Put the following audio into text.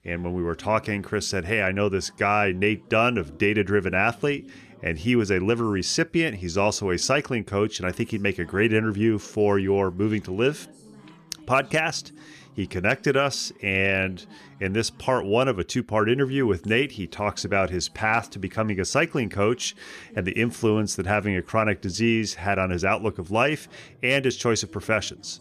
And when we were talking, Chris said, Hey, I know this guy, Nate Dunn of Data Driven Athlete, and he was a liver recipient. He's also a cycling coach, and I think he'd make a great interview for your Moving to Live podcast. He connected us, and in this part one of a two part interview with Nate, he talks about his path to becoming a cycling coach and the influence that having a chronic disease had on his outlook of life and his choice of professions.